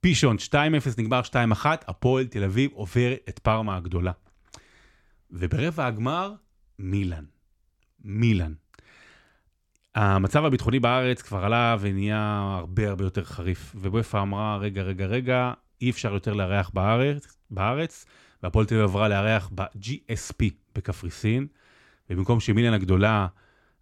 2-0 נגמר 2-1, הפועל תל אביב עובר את פרמה הגדולה. וברבע הגמר, מילן מילן המצב הביטחוני בארץ כבר עלה ונהיה הרבה הרבה יותר חריף. ובאיפה אמרה, רגע, רגע, רגע, אי אפשר יותר לארח בארץ, בארץ. והפולטיבי עברה לארח ב-GSP בקפריסין. ובמקום שמילן הגדולה,